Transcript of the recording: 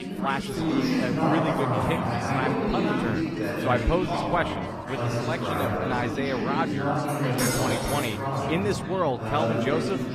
flashes of being a really good kick slash punt returner so i pose this question with the selection of an isaiah rogers in 2020 in this world calvin joseph